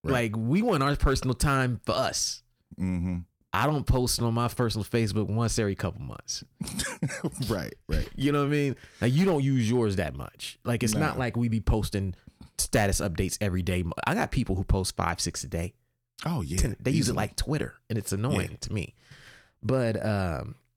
like we want our personal time for us mm-hmm. i don't post it on my personal facebook once every couple months right right you know what i mean like you don't use yours that much like it's no. not like we be posting status updates every day. I got people who post five, six a day. Oh yeah. Ten, they use it like Twitter and it's annoying yeah. to me. But